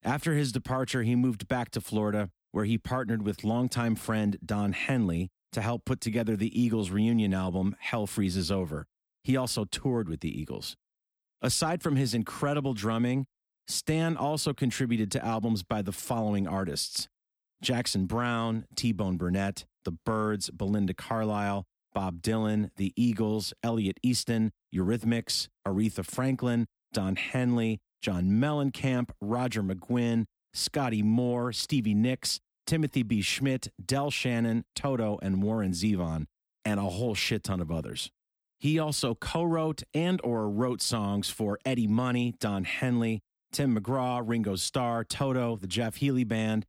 After his departure, he moved back to Florida, where he partnered with longtime friend Don Henley. To help put together the Eagles' reunion album, Hell Freezes Over. He also toured with the Eagles. Aside from his incredible drumming, Stan also contributed to albums by the following artists Jackson Brown, T Bone Burnett, The Birds, Belinda Carlisle, Bob Dylan, The Eagles, Elliot Easton, Eurythmics, Aretha Franklin, Don Henley, John Mellencamp, Roger McGuinn, Scotty Moore, Stevie Nicks. Timothy B. Schmidt, Del Shannon, Toto, and Warren Zevon, and a whole shit ton of others. He also co-wrote and or wrote songs for Eddie Money, Don Henley, Tim McGraw, Ringo Starr, Toto, the Jeff Healy Band,